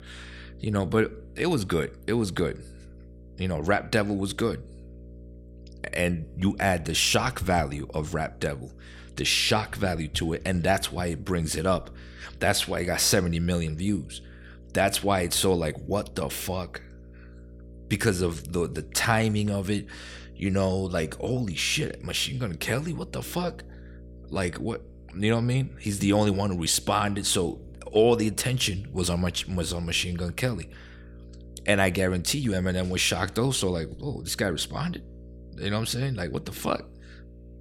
you know. But it was good. It was good. You know, Rap Devil was good, and you add the shock value of Rap Devil, the shock value to it, and that's why it brings it up. That's why it got 70 million views. That's why it's so like, what the fuck. Because of the the timing of it, you know, like, holy shit, Machine Gun Kelly, what the fuck? Like, what, you know what I mean? He's the only one who responded, so all the attention was on, was on Machine Gun Kelly. And I guarantee you, Eminem was shocked, though, so like, whoa, this guy responded. You know what I'm saying? Like, what the fuck? You